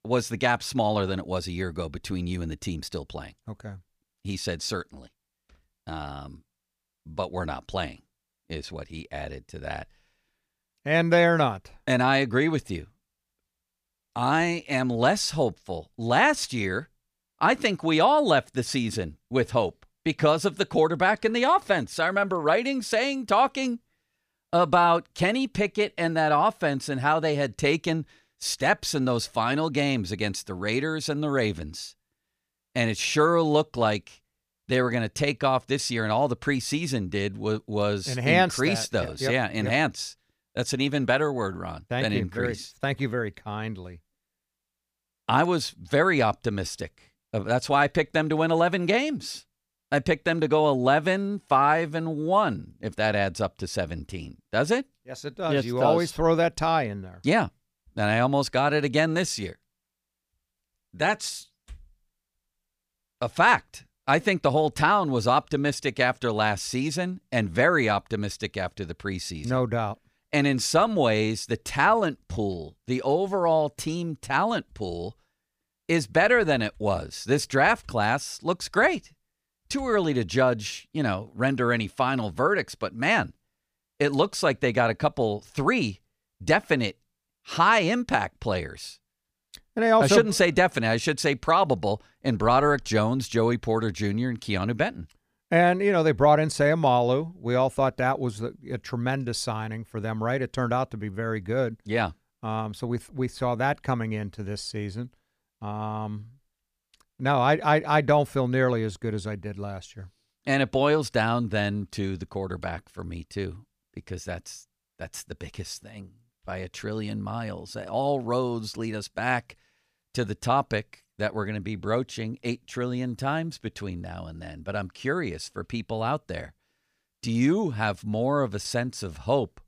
was the gap smaller than it was a year ago between you and the team still playing okay he said certainly um but we're not playing is what he added to that and they're not and i agree with you i am less hopeful last year i think we all left the season with hope because of the quarterback and the offense i remember writing saying talking about kenny pickett and that offense and how they had taken Steps in those final games against the Raiders and the Ravens. And it sure looked like they were going to take off this year, and all the preseason did was, was enhance increase that. those. Yeah, yep. yeah enhance. Yep. That's an even better word, Ron. Thank than you. Increase. Very, thank you very kindly. I was very optimistic. That's why I picked them to win 11 games. I picked them to go 11, 5, and 1, if that adds up to 17. Does it? Yes, it does. Yes, you it always does. throw that tie in there. Yeah. And I almost got it again this year. That's a fact. I think the whole town was optimistic after last season and very optimistic after the preseason. No doubt. And in some ways, the talent pool, the overall team talent pool, is better than it was. This draft class looks great. Too early to judge, you know, render any final verdicts, but man, it looks like they got a couple, three definite. High impact players. And they also, I shouldn't say definite. I should say probable in Broderick Jones, Joey Porter Jr., and Keanu Benton. And, you know, they brought in, say, Amalu. We all thought that was a, a tremendous signing for them, right? It turned out to be very good. Yeah. Um, so we, we saw that coming into this season. Um, no, I, I, I don't feel nearly as good as I did last year. And it boils down then to the quarterback for me, too, because that's that's the biggest thing. By a trillion miles. All roads lead us back to the topic that we're going to be broaching eight trillion times between now and then. But I'm curious for people out there do you have more of a sense of hope